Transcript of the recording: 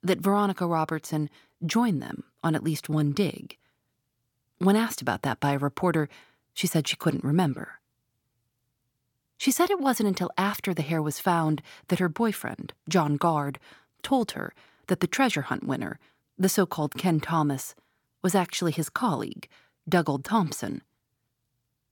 that veronica robertson join them on at least one dig when asked about that by a reporter she said she couldn't remember she said it wasn't until after the hair was found that her boyfriend john guard told her that the treasure hunt winner the so called ken thomas was actually his colleague dougald thompson.